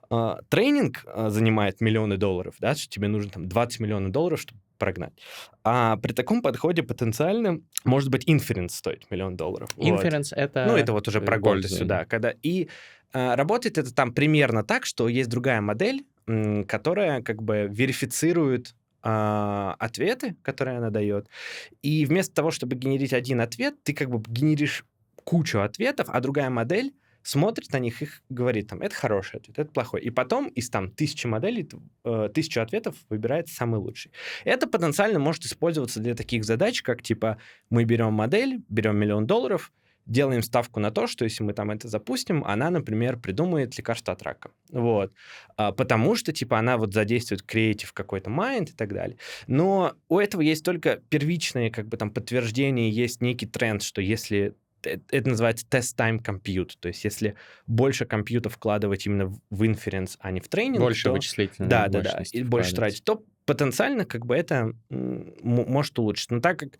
тренинг занимает миллионы долларов, да, что тебе нужно там, 20 миллионов долларов, чтобы прогнать. А при таком подходе потенциально может быть инференс стоит миллион долларов. Инференс вот. это... Ну это вот уже прогоняется сюда. Когда... И работает это там примерно так, что есть другая модель, которая как бы верифицирует э, ответы, которые она дает. И вместо того, чтобы генерить один ответ, ты как бы генеришь кучу ответов, а другая модель смотрит на них и говорит, там, это хороший ответ, это плохой. И потом из там, тысячи моделей, э, тысячу ответов выбирает самый лучший. Это потенциально может использоваться для таких задач, как типа мы берем модель, берем миллион долларов, Делаем ставку на то, что если мы там это запустим, она, например, придумает лекарство от рака, вот, потому что типа она вот задействует креатив какой-то mind и так далее. Но у этого есть только первичные как бы там подтверждения, есть некий тренд, что если это называется test time compute, то есть если больше компьютеров вкладывать именно в inference, а не в тренинг... то да, да, да, больше тратить, потенциально, как бы это м- может улучшить, но так как,